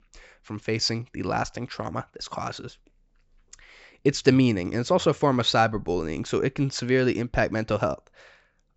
from facing the lasting trauma this causes. It's demeaning and it's also a form of cyberbullying, so it can severely impact mental health.